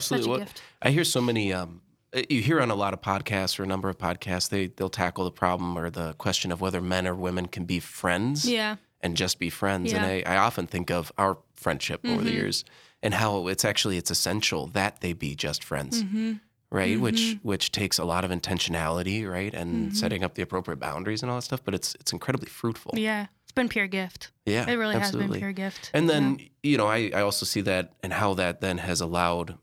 Such a well, gift. I hear so many. Um, you hear on a lot of podcasts or a number of podcasts they they'll tackle the problem or the question of whether men or women can be friends. Yeah, and just be friends. Yeah. And I, I often think of our friendship mm-hmm. over the years and how it's actually it's essential that they be just friends, mm-hmm. right? Mm-hmm. Which which takes a lot of intentionality, right? And mm-hmm. setting up the appropriate boundaries and all that stuff. But it's it's incredibly fruitful. Yeah. It's been pure gift. Yeah, it really absolutely. has been pure gift. And then you know, you know I, I also see that and how that then has allowed